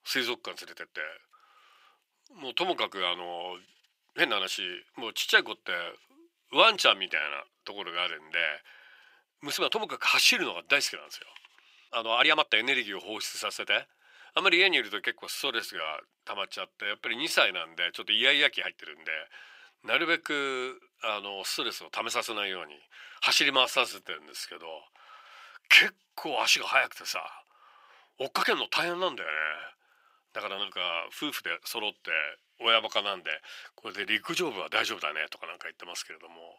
水族館連れてってもうともかくあの変な話もうちっちゃい子ってワンちゃんみたいなところがあるんで娘はともかく走るのが大好きなんですよあのあり余ったエネルギーを放出させてあまり家にいると結構ストレスが溜まっちゃってやっぱり2歳なんでちょっと嫌ヤイヤ入ってるんでなるべくあのストレスをためさせないように走り回させてるんですけど。結構足が速くてさ追っかけるの大変なんだよねだからなんか夫婦で揃って親バカなんで「これで陸上部は大丈夫だね」とか何か言ってますけれども